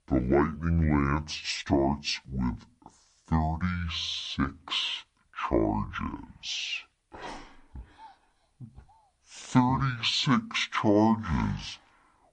The Lightning Lance starts with 36 charges. 36 charges